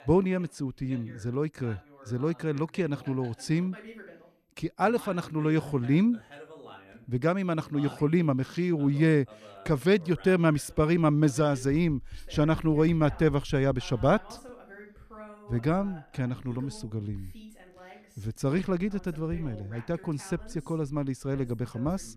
בואו נהיה מציאותיים, זה לא יקרה. זה לא יקרה לא כי אנחנו לא רוצים, כי א', אנחנו לא יכולים, וגם אם אנחנו יכולים, המחיר הוא יהיה כבד יותר מהמספרים המזעזעים שאנחנו רואים מהטבח שהיה בשבת, וגם כי אנחנו לא מסוגלים. וצריך להגיד את הדברים האלה. הייתה קונספציה כל הזמן לישראל לגבי חמאס,